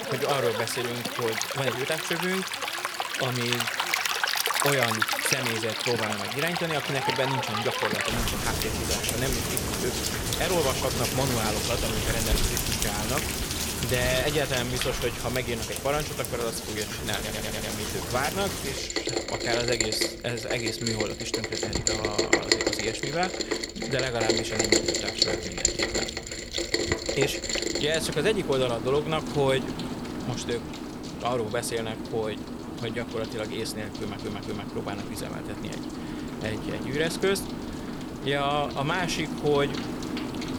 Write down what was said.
hogy arról beszélünk, hogy van egy űrtávcsövünk, ami olyan személyzet próbálna megirányítani, akinek ebben nincsen gyakorlata, nincsen háttértudása. Nem. Ők elolvashatnak manuálokat, amik a rendelkezésükre állnak, de egyáltalán biztos, hogy ha megírnak egy parancsot, akkor az azt fogja csinálni, amit ők várnak, és akár az egész, egész műholdat is tönkre tehetik az, az ilyesmivel, de legalábbis a német űrtávcsövet mindenképpen. És ugye ez csak az egyik oldal a dolognak, hogy most ők, arról beszélnek, hogy, hogy gyakorlatilag ész nélkül megpróbálnak üzemeltetni egy, egy, egy üreszközt. Ja, a másik, hogy